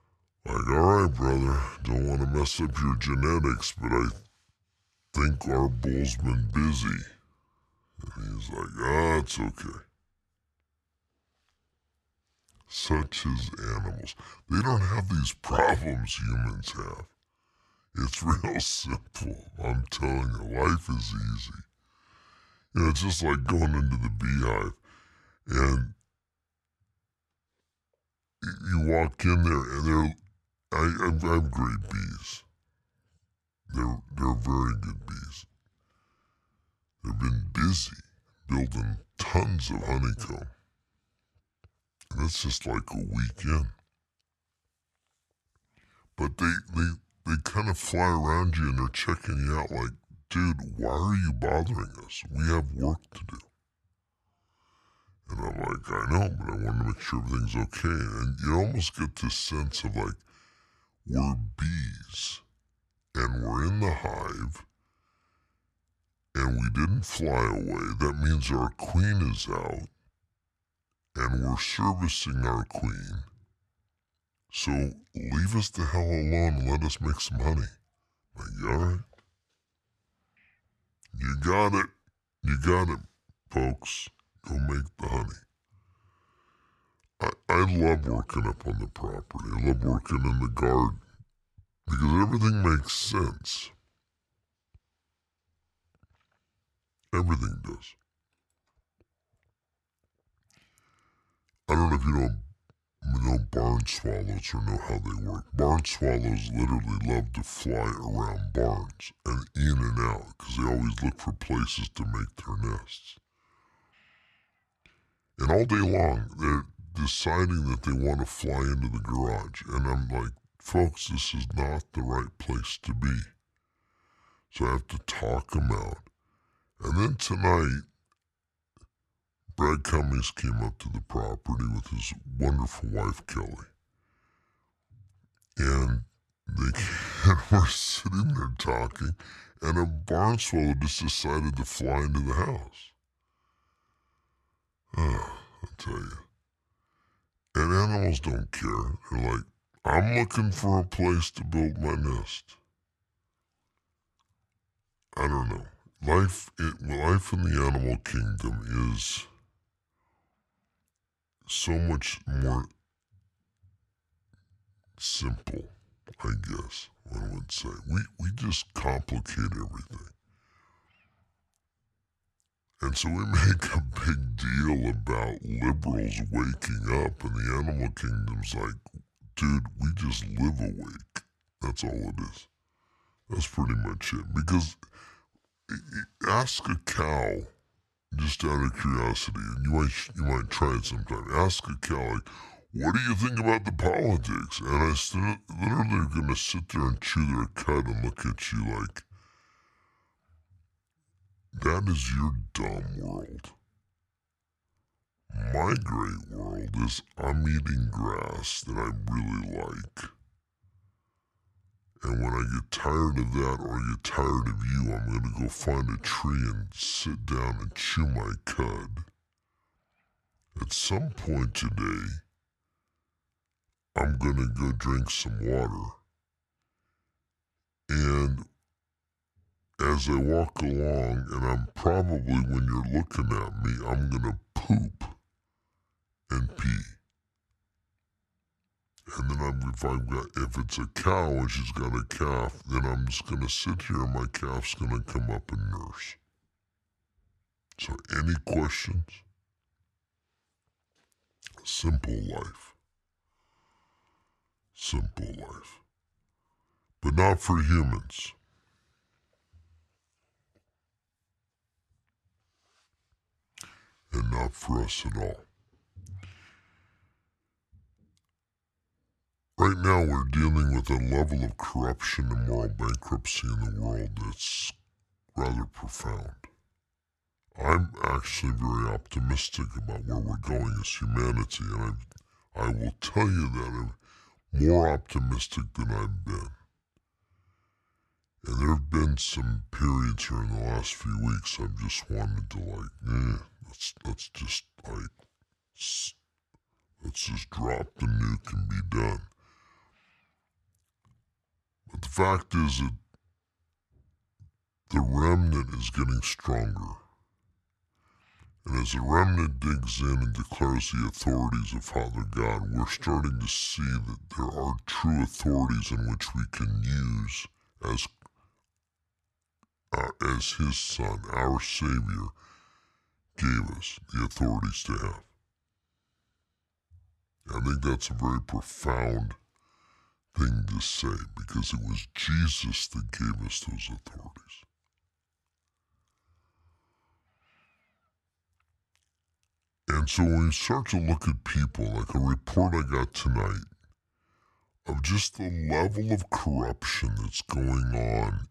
Like, all right, brother, don't want to mess up your genetics, but I think our bull's been busy, and he's like, "Ah, it's okay." Such as animals, they don't have these problems humans have. It's real simple. I'm telling you, life is easy. You know, it's just like going into the beehive, and you walk in there, and they're I, I have great bees. They're, they're very good bees. They've been busy building tons of honeycomb. And that's just like a weekend. But they, they they kind of fly around you and they're checking you out, like, dude, why are you bothering us? We have work to do. And I'm like, I know, but I want to make sure everything's okay. And you almost get this sense of like, we're bees and we're in the hive and we didn't fly away. That means our queen is out and we're servicing our queen. So leave us the hell alone and let us make some honey. Like, all right, you got it. You got it, folks. Go make the honey. I, I love working up on the property. I love working in the garden because everything makes sense. Everything does. I don't know if you know, you know barn swallows or know how they work. Barn swallows literally love to fly around barns and in and out because they always look for places to make their nests. And all day long, they're deciding that they want to fly into the garage. And I'm like, folks, this is not the right place to be. So I have to talk them out. And then tonight, Brad Cummings came up to the property with his wonderful wife, Kelly. And they and were sitting there talking, and a barn swallow just decided to fly into the house. Uh, i tell you. And animals don't care. They're like, I'm looking for a place to build my nest. I don't know. Life in, Life in the animal kingdom is. So much more simple, I guess, one would say. We, we just complicate everything. And so we make a big deal about liberals waking up, and the animal kingdom's like, "Dude, we just live awake. That's all it is. That's pretty much it. because ask a cow just out of curiosity, and you might, you might try it sometime. Ask a cow like, "What do you think about the politics?" And I st- literally going to sit there and chew their cud and look at you like, "That is your dumb world." My great world is I'm eating grass that I really like. And when I get tired of that or I get tired of you, I'm going to go find a tree and sit down and chew my cud. At some point today, I'm going to go drink some water. And as I walk along, and I'm probably when you're looking at me, I'm going to poop and pee. And then if, I've got, if it's a cow and she's got a calf, then I'm just going to sit here and my calf's going to come up and nurse. So, any questions? Simple life, simple life, but not for humans, and not for us at all. Right now, we're dealing with a level of corruption and moral bankruptcy in the world that's rather profound. I'm actually very optimistic about where we're going as humanity, and I I will tell you that I'm more optimistic than I've been. And there have been some periods here in the last few weeks I've just wanted to like let eh, that's, let's just like. It's, Let's just drop the nuke and be done. But the fact is that the remnant is getting stronger. And as the remnant digs in and declares the authorities of Father God, we're starting to see that there are true authorities in which we can use as, as his son, our Savior, gave us the authorities to have. And I think that's a very profound thing to say because it was Jesus that gave us those authorities. and so when we start to look at people like a report i got tonight of just the level of corruption that's going on